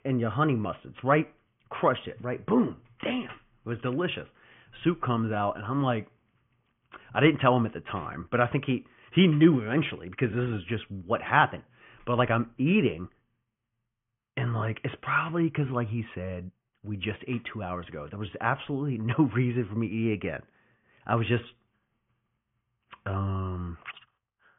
and your honey mustards, right? Crushed it, right? Boom! Damn! It was delicious. Soup comes out, and I'm like, I didn't tell him at the time, but I think he, he knew eventually because this is just what happened. But like, I'm eating, and like, it's probably because, like, he said, we just ate two hours ago. There was absolutely no reason for me to eat again. I was just. Um,